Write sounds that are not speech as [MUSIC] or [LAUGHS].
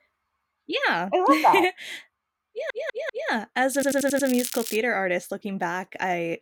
yeah. I love that. [LAUGHS] Yeah, as a musical theater artist, looking back, I